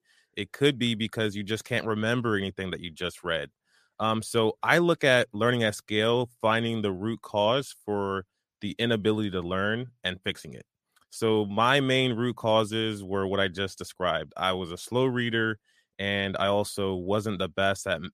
it could be because you just can't remember anything that you just read. Um, so I look at learning at scale, finding the root cause for the inability to learn and fixing it. So my main root causes were what I just described. I was a slow reader and I also wasn't the best at